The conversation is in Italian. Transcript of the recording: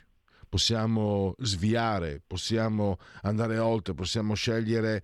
Possiamo sviare, possiamo andare oltre, possiamo scegliere